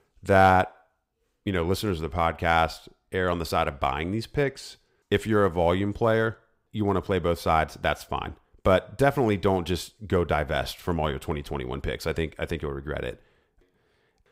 that you know listeners of the podcast err on the side of buying these picks. If you're a volume player, you want to play both sides. That's fine, but definitely don't just go divest from all your 2021 picks. I think I think you'll regret it.